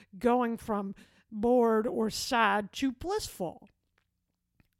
going from bored or sad to blissful.